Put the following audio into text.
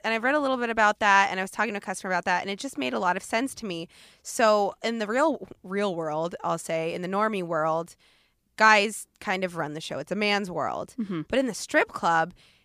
and i've read a little bit about that and i was talking to a customer about that and it just made a lot of sense to me so in the real real world i'll say in the normie world guys kind of run the show it's a man's world mm-hmm. but in the strip club